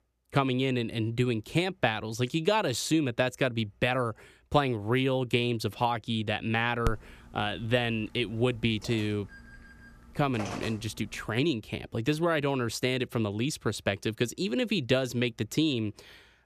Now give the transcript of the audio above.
Coming in and, and doing camp battles, like you got to assume that that's got to be better playing real games of hockey that matter uh, than it would be to come and, and just do training camp. Like, this is where I don't understand it from the least perspective because even if he does make the team